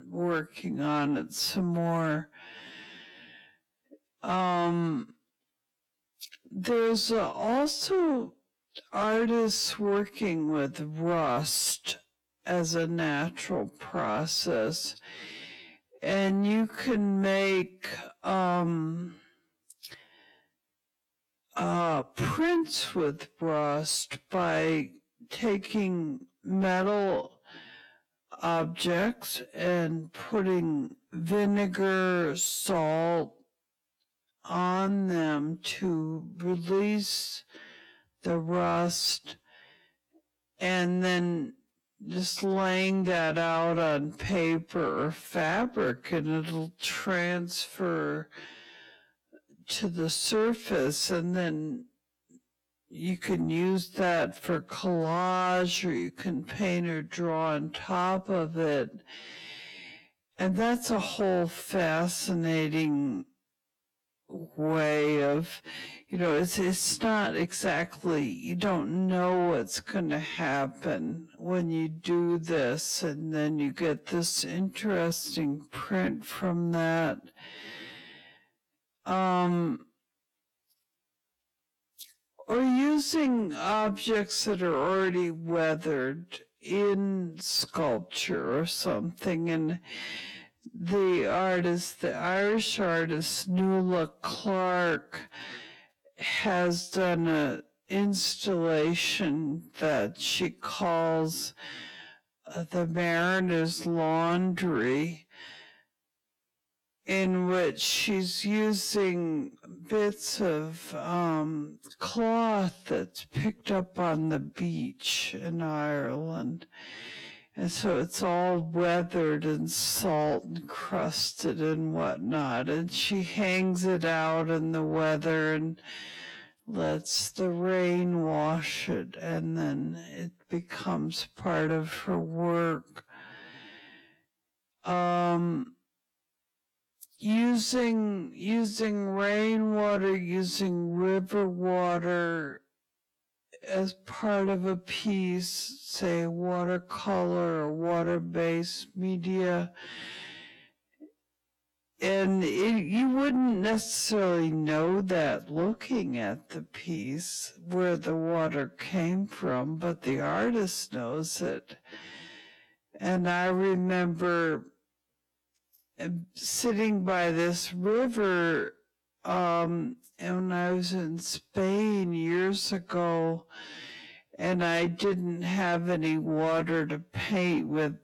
working on it some more. Um, there's also artists working with rust as a natural process and you can make um, uh, prints with rust by taking metal objects and putting vinegar salt on them to release the rust and then just laying that out on paper or fabric and it'll transfer to the surface and then you can use that for collage or you can paint or draw on top of it and that's a whole fascinating way of, you know, it's, it's not exactly, you don't know what's going to happen when you do this, and then you get this interesting print from that, um, or using objects that are already weathered in sculpture or something. And the artist, the Irish artist, Nuala Clark, has done an installation that she calls The Mariner's Laundry. In which she's using bits of um, cloth that's picked up on the beach in Ireland, and so it's all weathered and salt and crusted and whatnot. And she hangs it out in the weather and lets the rain wash it, and then it becomes part of her work. Um, using using rainwater, using river water as part of a piece, say watercolor or water based media, and it, you wouldn't necessarily know that looking at the piece where the water came from, but the artist knows it. And I remember sitting by this river um, when I was in Spain years ago, and I didn't have any water to paint with,